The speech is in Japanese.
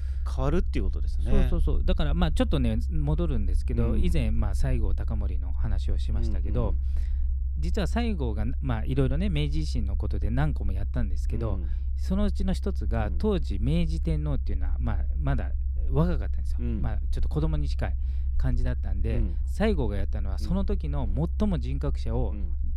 変わるっていうことですね。そうそうそうだからまあちょっとね戻るんですけど以前まあ西郷隆盛の話をしましたけど実は西郷がいろいろね明治維新のことで何個もやったんですけどそのうちの一つが当時明治天皇っていうのはま,あまだ若かったんですよ、うんまあ、ちょっと子供に近い。感じだったんで西郷がやったのはその時の最も人格者を